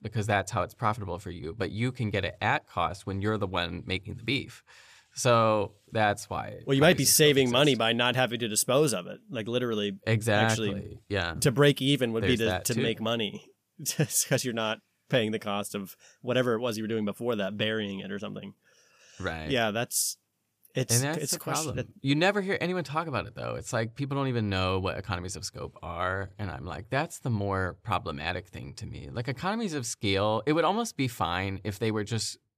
because that's how it's profitable for you. But you can get it at cost when you're the one making the beef, so that's why. Well, you might be saving money by not having to dispose of it, like literally exactly. Actually, yeah, to break even would There's be the, to to make money because you're not paying the cost of whatever it was you were doing before that, burying it or something. Right. Yeah, that's. It's a question. Problem. That, you never hear anyone talk about it though. It's like people don't even know what economies of scope are. And I'm like, that's the more problematic thing to me. Like economies of scale, it would almost be fine if they were just